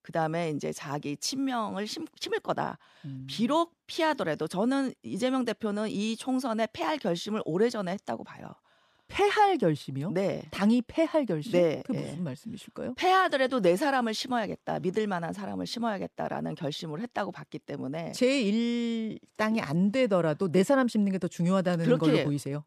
그다음에 이제 자기 친명을 심, 심을 거다 비록 피하더라도 저는 이재명 대표는 이 총선에 패할 결심을 오래 전에 했다고 봐요. 패할 결심이요? 네, 당이 패할 결심. 네, 그 무슨 네. 말씀이실까요? 패하더라도 내 사람을 심어야겠다, 믿을 만한 사람을 심어야겠다라는 결심을 했다고 봤기 때문에 제 일당이 안 되더라도 내 사람 심는 게더 중요하다는 걸 보이세요?